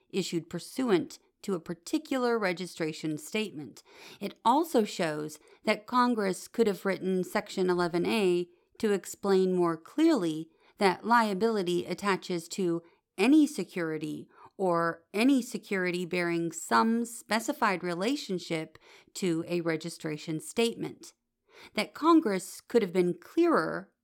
issued pursuant to a particular registration statement, it also shows that congress could have written section 11a to explain more clearly that liability attaches to any security or any security bearing some specified relationship to a registration statement. That Congress could have been clearer,